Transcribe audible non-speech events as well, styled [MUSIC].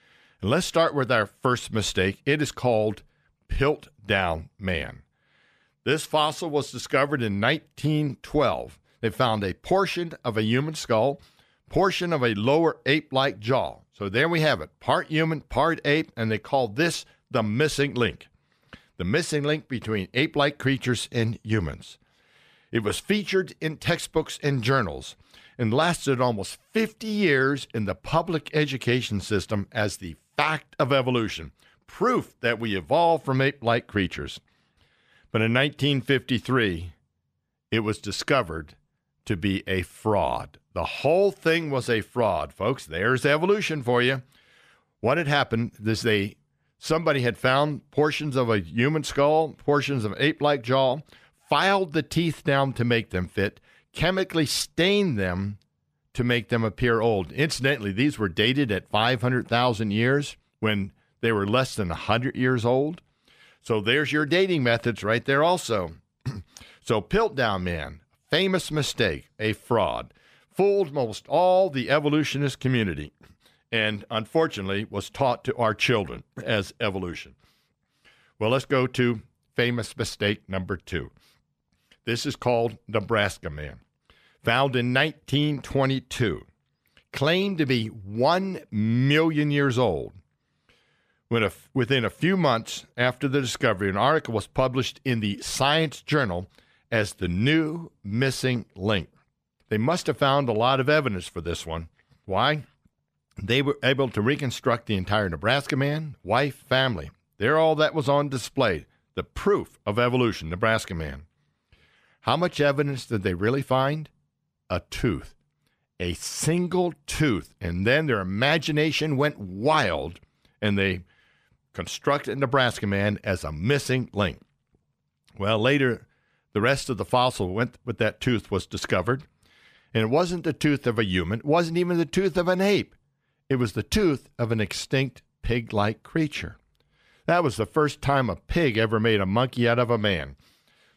Let's start with our first mistake. It is called Piltdown Man. This fossil was discovered in 1912. They found a portion of a human skull, portion of a lower ape-like jaw. So there we have it: part human, part ape, and they call this the missing link—the missing link between ape-like creatures and humans. It was featured in textbooks and journals and lasted almost 50 years in the public education system as the fact of evolution proof that we evolved from ape-like creatures but in 1953 it was discovered to be a fraud the whole thing was a fraud folks there's evolution for you what had happened is they somebody had found portions of a human skull portions of an ape-like jaw filed the teeth down to make them fit chemically stained them to make them appear old incidentally these were dated at five hundred thousand years when they were less than a hundred years old so there's your dating methods right there also [CLEARS THROAT] so piltdown man famous mistake a fraud fooled most all the evolutionist community and unfortunately was taught to our children as evolution well let's go to famous mistake number two this is called nebraska man found in nineteen twenty two claimed to be one million years old when a, within a few months after the discovery an article was published in the science journal as the new missing link. they must have found a lot of evidence for this one why they were able to reconstruct the entire nebraska man wife family they're all that was on display the proof of evolution nebraska man how much evidence did they really find. A tooth, a single tooth. And then their imagination went wild and they constructed a Nebraska man as a missing link. Well, later, the rest of the fossil went with that tooth was discovered. And it wasn't the tooth of a human, it wasn't even the tooth of an ape. It was the tooth of an extinct pig like creature. That was the first time a pig ever made a monkey out of a man.